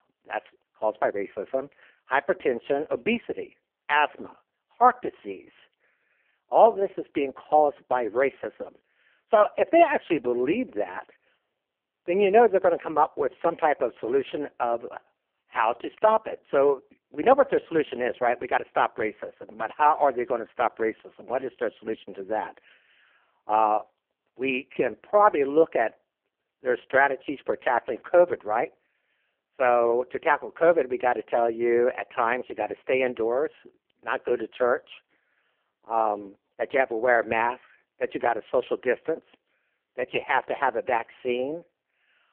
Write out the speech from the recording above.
that's caused by racism, hypertension, obesity, asthma. Heart disease. All this is being caused by racism. So, if they actually believe that, then you know they're going to come up with some type of solution of how to stop it. So, we know what their solution is, right? We got to stop racism. But, how are they going to stop racism? What is their solution to that? Uh, we can probably look at their strategies for tackling COVID, right? So, to tackle COVID, we got to tell you at times you got to stay indoors. Not go to church, um, that you have to wear a mask, that you got a social distance, that you have to have a vaccine,